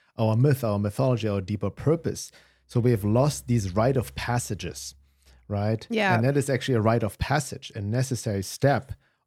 Our myth, our mythology, our deeper purpose. So we have lost these rite of passages, right? Yeah. And that is actually a rite of passage, a necessary step,